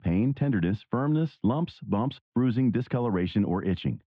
pain, tenderness, firmness, lumps, bumps, bruising, discoloration or itching.